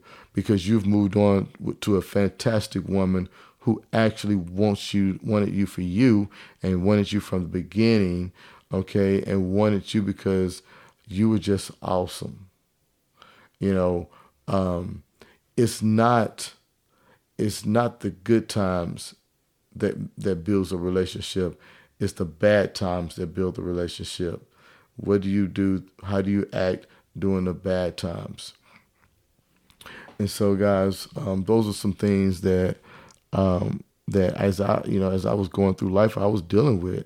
Because you've moved on to a fantastic woman who actually wants you, wanted you for you, and wanted you from the beginning, okay? And wanted you because you were just awesome. You know, um, it's not it's not the good times that that builds a relationship. It's the bad times that build the relationship. what do you do? How do you act during the bad times and so guys, um, those are some things that um, that as i you know as I was going through life, I was dealing with,